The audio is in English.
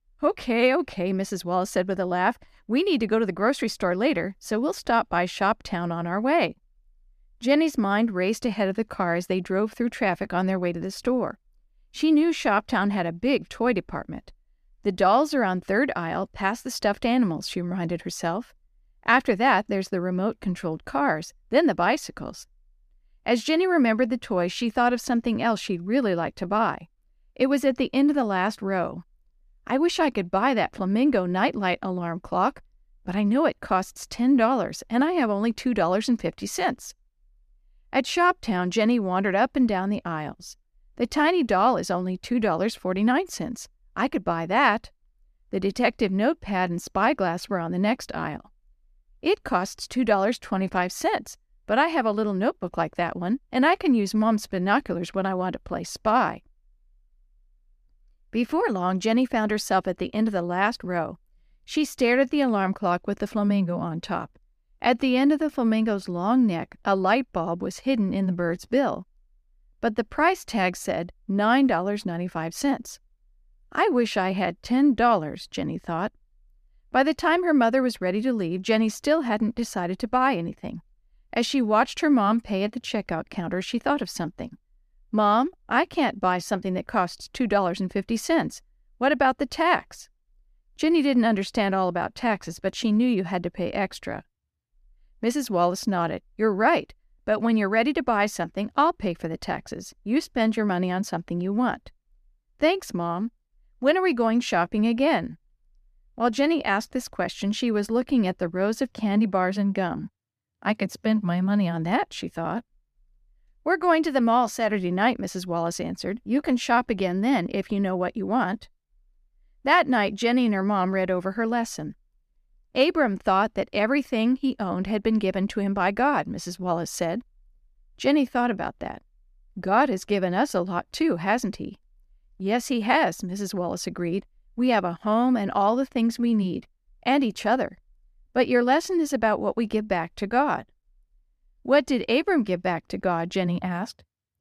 OK, OK, Mrs. Wallace said with a laugh. We need to go to the grocery store later, so we'll stop by Shoptown on our way. Jenny's mind raced ahead of the car as they drove through traffic on their way to the store. She knew Shoptown had a big toy department. The dolls are on third aisle, past the stuffed animals. She reminded herself. After that, there's the remote-controlled cars, then the bicycles. As Jenny remembered the toys, she thought of something else she'd really like to buy. It was at the end of the last row. I wish I could buy that flamingo nightlight alarm clock, but I know it costs ten dollars, and I have only two dollars and fifty cents. At Shoptown, Town, Jenny wandered up and down the aisles. The tiny doll is only two dollars forty-nine cents. I could buy that." The detective notepad and spyglass were on the next aisle. "It costs two dollars twenty five cents, but I have a little notebook like that one, and I can use Mom's binoculars when I want to play spy." Before long Jenny found herself at the end of the last row. She stared at the alarm clock with the flamingo on top. At the end of the flamingo's long neck a light bulb was hidden in the bird's bill, but the price tag said nine dollars ninety five cents. I wish I had ten dollars," Jenny thought. By the time her mother was ready to leave, Jenny still hadn't decided to buy anything. As she watched her mom pay at the checkout counter, she thought of something. Mom, I can't buy something that costs two dollars and fifty cents. What about the tax? Jenny didn't understand all about taxes, but she knew you had to pay extra. Missus Wallace nodded. You're right, but when you're ready to buy something, I'll pay for the taxes. You spend your money on something you want. Thanks, mom. When are we going shopping again?" While Jenny asked this question, she was looking at the rows of candy bars and gum. "I could spend my money on that," she thought. "We're going to the Mall Saturday night," Mrs. Wallace answered. "You can shop again then, if you know what you want." That night, Jenny and her mom read over her lesson. "Abram thought that everything he owned had been given to him by God," Mrs. Wallace said. Jenny thought about that. "God has given us a lot, too, hasn't he?" Yes, he has, Mrs. Wallace agreed. We have a home and all the things we need, and each other. But your lesson is about what we give back to God. What did Abram give back to God? Jenny asked.